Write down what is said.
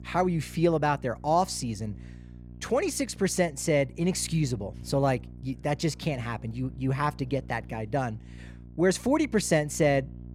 how you feel about their off season? Twenty six percent said inexcusable. So like you, that just can't happen. You you have to get that guy done. Whereas forty percent said